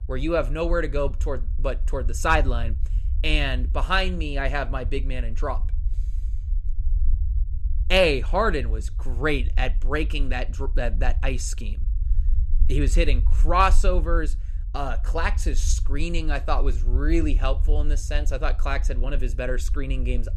where you have nowhere to go toward but toward the sideline. And behind me, I have my big man in drop. A Harden was great at breaking that that, that ice scheme. He was hitting crossovers. Clax's uh, screening I thought was really helpful in this sense. I thought Clax had one of his better screening games